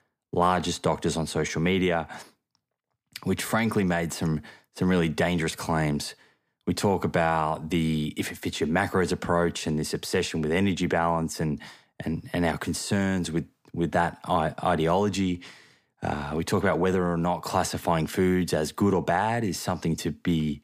largest doctors on social media which frankly made some, some really dangerous claims we talk about the if it fits your macros approach and this obsession with energy balance and and, and our concerns with with that ideology uh, we talk about whether or not classifying foods as good or bad is something to be